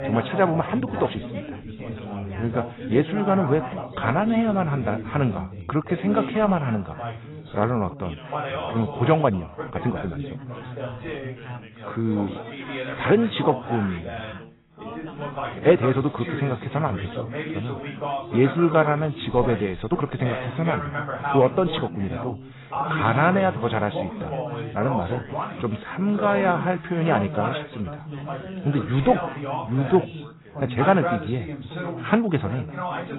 정말 찾아보면 한도 끝도 없이 있습니다. 그러니까 예술가는 왜꼭 가난해야만 한다 하는가 그렇게 생각해야만 하는가라는 어떤 그런 고정관념 같은 것들 말이죠. 그 다른 직업군에 대해서도 그렇게 생각해서는 안 되고 저는 예술가라는 직업에 대해서도 그렇게 생각해서는 안 된다. 그 어떤 직업군이라도 가난해야 더 잘할 수 있다라는 말은 좀 삼가야 할 표현이 아닐까 싶습니다. 그런데 유독 유독 제가 느끼기에 한국에서는